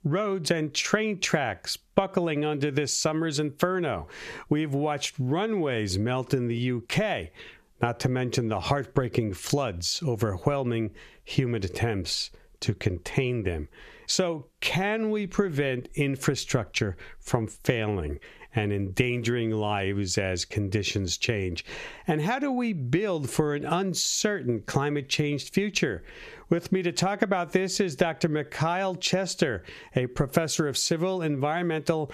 Roads and train tracks buckling under this summer's inferno. We've watched runways melt in the UK, not to mention the heartbreaking floods, overwhelming human attempts to contain them. So, can we prevent infrastructure from failing and endangering lives as conditions change? And how do we build for an uncertain climate changed future? With me to talk about this is Dr. Mikhail Chester, a professor of civil, environmental,